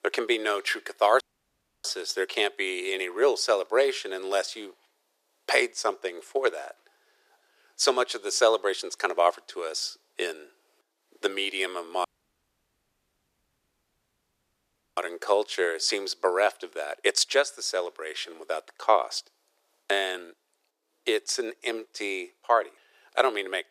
there can be no true catharsis. there can't be any real celebration unless you paid something for that. so much of the celebrations kind of offered to us in the medium of modern culture it seems bereft of that. it's just the celebration without the cost. And it's an empty party. I don't mean to make